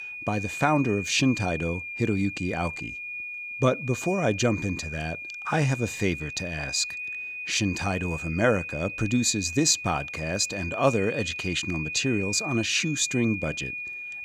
by the founder of Shintaido, Hiroyuki Aoki. But before I jump into that, I have a favor to ask. Shintaido of America produces this podcast and other educational materials on a shoestring budget.